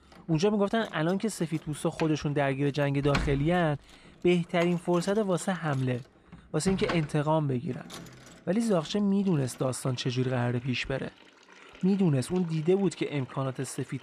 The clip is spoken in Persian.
اونجا میگفتن الان که سفید خودشون درگیر جنگ داخلی هن، بهترین فرصت واسه حمله. واسه اینکه انتقام بگیرن ولی زاغچه میدونست داستان چجوری قراره پیش بره میدونست اون دیده بود که امکانات